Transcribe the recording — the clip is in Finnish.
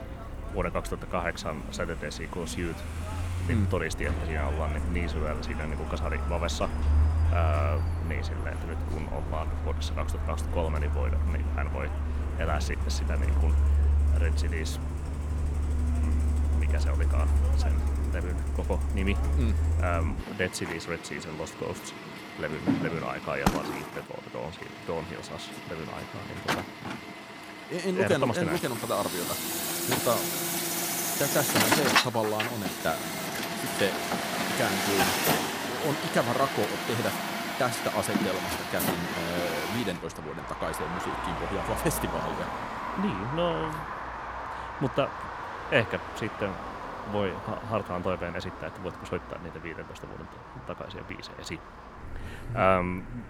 vuoden 2008 Saturday Seacool Suit, niin mm. todisti, että siinä ollaan niin, kuin niin syvällä siinä niin kasarivavessa niin sille, että nyt kun ollaan vuodessa 2023, niin, voi, niin kuin hän voi elää sitten sitä niin kuin Red Cities, mikä se olikaan sen levyn koko nimi, mm. ää, Dead Cities, Red Season, Lost Ghosts levyn aikaa ja varsinkin Pet Dawn, Dawn Hills levyn aikaa. Niin tuota, en en, en lukenut tätä arviota, mutta... Tässähän se tavallaan on, että sitten ikään kuin on ikävä rako tehdä tästä asetelmasta käsin 15 vuoden takaiseen musiikkiin pohjaava festivaalia. Niin, no, mutta ehkä sitten voi hartaan toiveen esittää, että voitko soittaa niitä 15 vuoden takaisia biisejä esiin mm.